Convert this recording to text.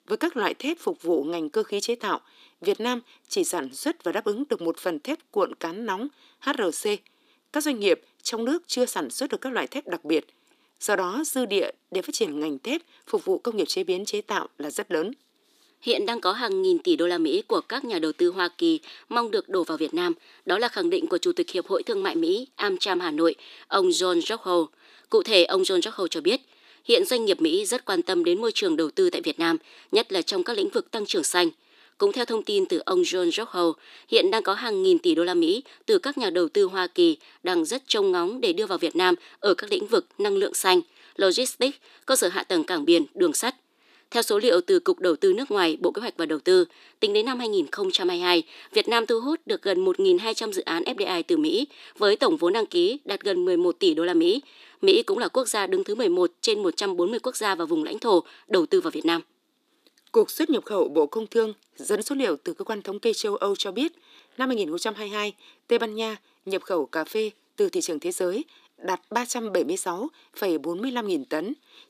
với các loại thép phục vụ ngành cơ khí chế tạo, Việt Nam chỉ sản xuất và đáp ứng được một phần thép cuộn cán nóng HRC. Các doanh nghiệp trong nước chưa sản xuất được các loại thép đặc biệt, do đó dư địa để phát triển ngành thép phục vụ công nghiệp chế biến chế tạo là rất lớn hiện đang có hàng nghìn tỷ đô la Mỹ của các nhà đầu tư Hoa Kỳ mong được đổ vào Việt Nam. Đó là khẳng định của Chủ tịch Hiệp hội Thương mại Mỹ, AmCham Hà Nội, ông John Rockhold. Cụ thể, ông John Rockhold cho biết hiện doanh nghiệp Mỹ rất quan tâm đến môi trường đầu tư tại Việt Nam, nhất là trong các lĩnh vực tăng trưởng xanh. Cũng theo thông tin từ ông John Rockhold, hiện đang có hàng nghìn tỷ đô la Mỹ từ các nhà đầu tư Hoa Kỳ đang rất trông ngóng để đưa vào Việt Nam ở các lĩnh vực năng lượng xanh, logistics, cơ sở hạ tầng cảng biển, đường sắt. Theo số liệu từ cục đầu tư nước ngoài, bộ kế hoạch và đầu tư, tính đến năm 2022, Việt Nam thu hút được gần 1.200 dự án FDI từ Mỹ với tổng vốn đăng ký đạt gần 11 tỷ đô la Mỹ. Mỹ cũng là quốc gia đứng thứ 11 trên 140 quốc gia và vùng lãnh thổ đầu tư vào Việt Nam. Cuộc xuất nhập khẩu bộ công thương dẫn số liệu từ cơ quan thống kê châu Âu cho biết, năm 2022, Tây Ban Nha nhập khẩu cà phê từ thị trường thế giới đạt 376,45 nghìn tấn